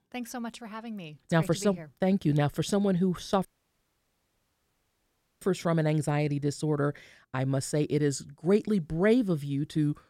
Thanks so much for having me. It's now, great for to be so here. thank you. Now, for someone who suffers from an anxiety disorder, I must say it is greatly brave of you to.